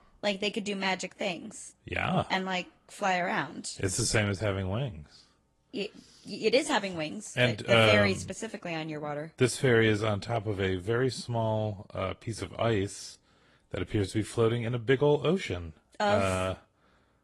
Like they could do magic things. Yeah. And like fly around. It's the same as having wings. It, it is having wings and a um, fairy specifically on your water this fairy is on top of a very small uh, piece of ice that appears to be floating in a big old ocean of, uh,